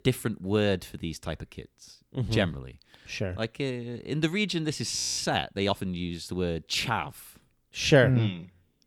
different word for these type of kids, mm-hmm. generally. Sure. Like uh, in the region this is set, they often use the word chav. Sure.